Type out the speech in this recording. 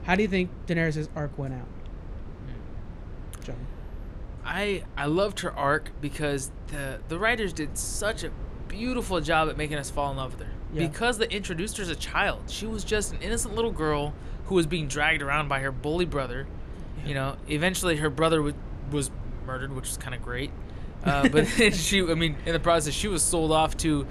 how do you think daenerys arc went out hmm. john i i loved her arc because the the writers did such a beautiful job at making us fall in love with her yeah. because they introduced her as a child she was just an innocent little girl who was being dragged around by her bully brother yeah. you know eventually her brother w- was murdered which is kind of great uh, but she, I mean, in the process, she was sold off to